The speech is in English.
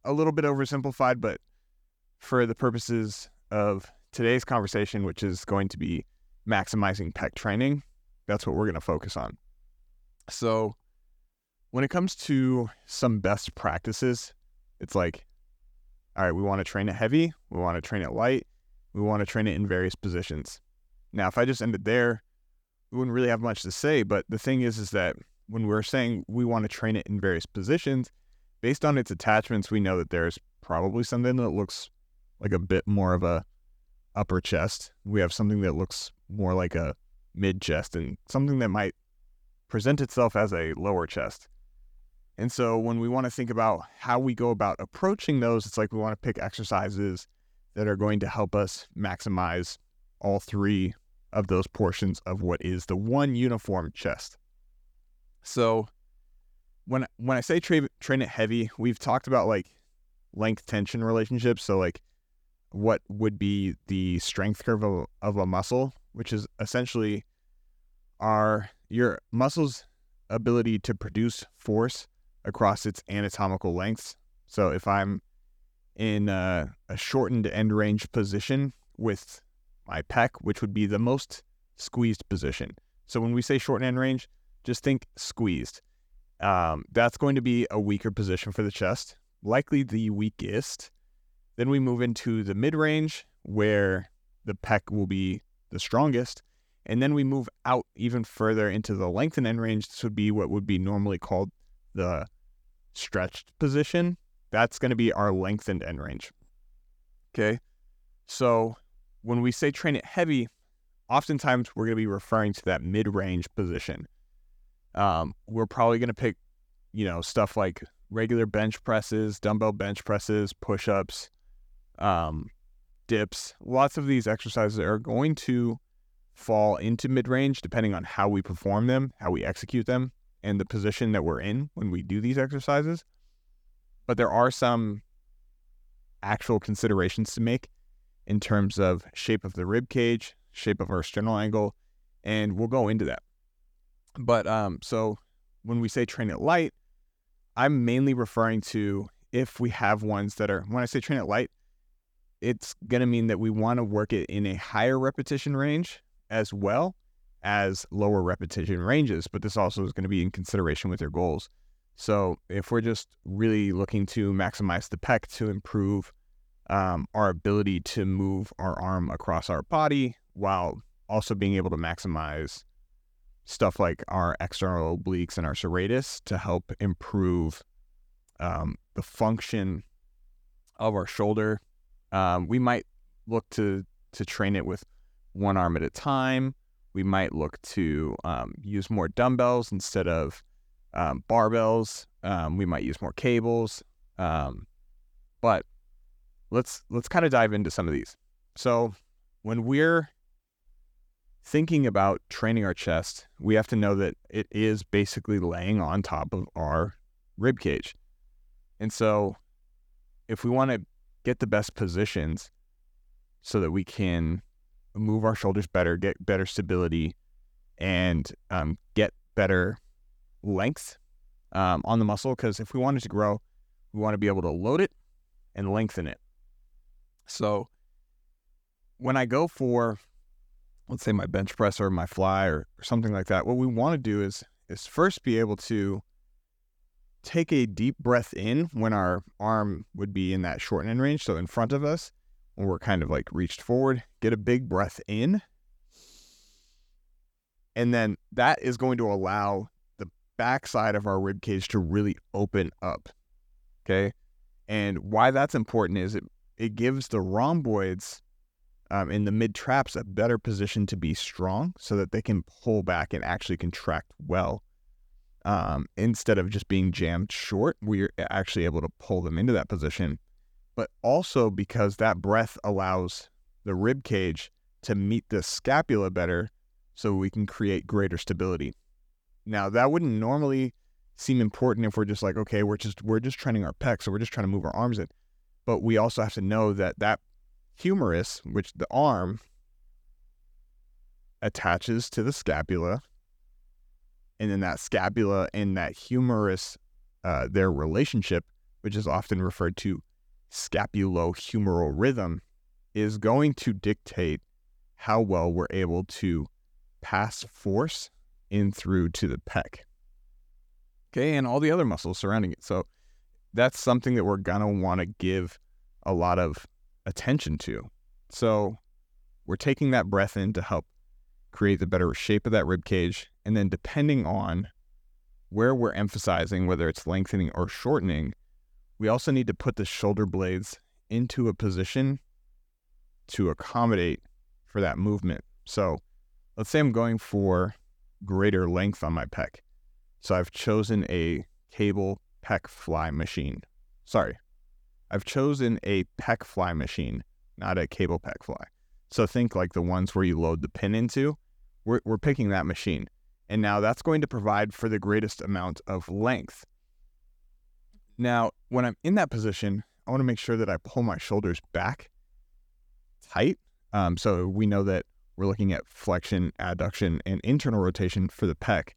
a little bit oversimplified but for the purposes of today's conversation which is going to be maximizing pec training that's what we're gonna focus on. So when it comes to some best practices, it's like, all right, we want to train it heavy, we want to train it light, we want to train it in various positions. Now, if I just ended it there, we wouldn't really have much to say, but the thing is is that when we're saying we want to train it in various positions, based on its attachments, we know that there's probably something that looks like a bit more of a upper chest. We have something that looks more like a Mid chest and something that might present itself as a lower chest, and so when we want to think about how we go about approaching those, it's like we want to pick exercises that are going to help us maximize all three of those portions of what is the one uniform chest. So, when when I say tra- train it heavy, we've talked about like length tension relationships. So like, what would be the strength curve of, of a muscle? Which is essentially our your muscle's ability to produce force across its anatomical lengths. So, if I'm in a, a shortened end range position with my pec, which would be the most squeezed position. So, when we say shortened end range, just think squeezed. Um, that's going to be a weaker position for the chest, likely the weakest. Then we move into the mid range where the pec will be. The strongest, and then we move out even further into the lengthened end range. This would be what would be normally called the stretched position. That's going to be our lengthened end range. Okay. So when we say train it heavy, oftentimes we're going to be referring to that mid range position. Um, we're probably going to pick, you know, stuff like regular bench presses, dumbbell bench presses, push ups. Um, dips lots of these exercises are going to fall into mid range depending on how we perform them how we execute them and the position that we're in when we do these exercises but there are some actual considerations to make in terms of shape of the rib cage shape of our sternal angle and we'll go into that but um so when we say train it light i'm mainly referring to if we have ones that are when i say train it light it's going to mean that we want to work it in a higher repetition range as well as lower repetition ranges. But this also is going to be in consideration with your goals. So, if we're just really looking to maximize the pec to improve um, our ability to move our arm across our body while also being able to maximize stuff like our external obliques and our serratus to help improve um, the function of our shoulder. Um, we might look to to train it with one arm at a time. We might look to um, use more dumbbells instead of um, barbells. Um, we might use more cables. Um, but let's let's kind of dive into some of these. So when we're thinking about training our chest, we have to know that it is basically laying on top of our rib cage, and so if we want to. Get the best positions, so that we can move our shoulders better, get better stability, and um, get better length um, on the muscle. Because if we wanted to grow, we want to be able to load it and lengthen it. So when I go for, let's say my bench press or my fly or, or something like that, what we want to do is is first be able to. Take a deep breath in when our arm would be in that shortening range. So, in front of us, when we're kind of like reached forward, get a big breath in. And then that is going to allow the backside of our rib cage to really open up. Okay. And why that's important is it, it gives the rhomboids um, in the mid traps a better position to be strong so that they can pull back and actually contract well. Um, instead of just being jammed short, we're actually able to pull them into that position. But also because that breath allows the rib cage to meet the scapula better. So we can create greater stability. Now that wouldn't normally seem important if we're just like, okay, we're just, we're just training our pecs. So we're just trying to move our arms in. But we also have to know that that humerus, which the arm attaches to the scapula and then that scapula and that humorous uh, their relationship which is often referred to scapulo rhythm is going to dictate how well we're able to pass force in through to the pec okay and all the other muscles surrounding it so that's something that we're gonna wanna give a lot of attention to so we're taking that breath in to help create the better shape of that rib cage and then, depending on where we're emphasizing, whether it's lengthening or shortening, we also need to put the shoulder blades into a position to accommodate for that movement. So, let's say I'm going for greater length on my pec. So, I've chosen a cable pec fly machine. Sorry, I've chosen a pec fly machine, not a cable pec fly. So, think like the ones where you load the pin into, we're, we're picking that machine and now that's going to provide for the greatest amount of length now when i'm in that position i want to make sure that i pull my shoulders back tight um, so we know that we're looking at flexion adduction and internal rotation for the pec